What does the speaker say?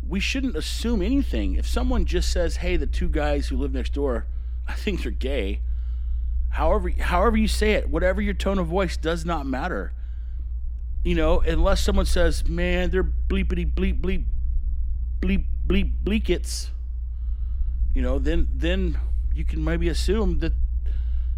we shouldn't assume anything. If someone just says, "Hey, the two guys who live next door, I think they're gay," however however you say it, whatever your tone of voice does not matter, you know. Unless someone says, "Man, they're bleepity bleep bleep bleep bleep, bleep, bleep it's you know, then then you can maybe assume that.